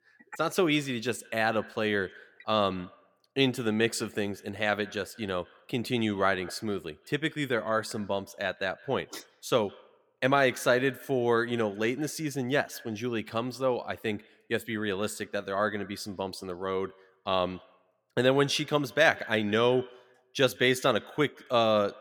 It's not so easy to just add a player um, into the mix of things and have it just you know continue riding smoothly. Typically, there are some bumps at that point. So, am I excited for you know late in the season? Yes, when Julie comes, though, I think. You have to be realistic that there are going to be some bumps in the road. Um, and then when she comes back, I know just based on a quick,